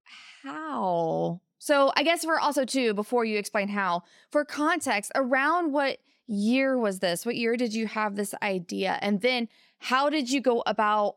how? So, I guess we're also too, before you explain how, for context around what Year was this what year did you have this idea and then how did you go about